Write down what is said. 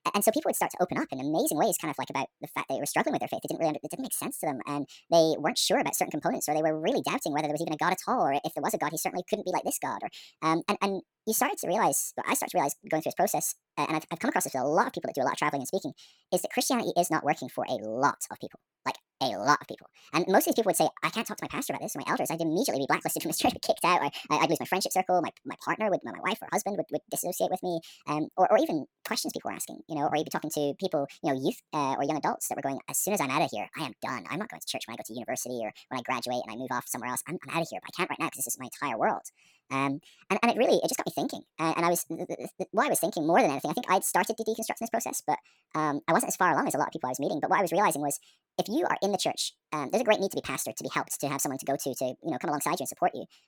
And so people would start to open up in amazing ways, kind of like about the fact that they were struggling with their faith. They didn't really under it didn't make sense to them. And they weren't sure about certain components or they were really doubting whether there was even a God at all. Or if there was a God, he certainly couldn't be like this God or um and and you started to realize or I started to realize going through this process uh, and I've I've come across this with a lot of people that do a lot of traveling and speaking, is that Christianity is not working for a lot of people, like a lot of people. And most of these people would say, I can't talk to my pastor about this or my elders. I'd immediately be blacklisted from the church, be kicked out, or uh, I'd lose my friendship circle. My my partner would, my, my wife or husband would would disassociate with me, um, or or even. Questions people were asking, you know, or you'd be talking to people, you know, youth uh, or young adults that were going. As soon as I'm out of here, I am done. I'm not going to church when I go to university or when I graduate and I move off somewhere else. I'm I'm out of here, but I can't right now because this is my entire world. Um, and and it really it just got me thinking, uh, and I was the, the, the, what I was thinking more than anything. I think I had started to deconstructing this process, but. Um, I wasn't as far along as a lot of people I was meeting, but what I was realizing was if you are in the church, um, there's a great need to be pastored, to be helped, to have someone to go to, to, you know, come alongside you and support you.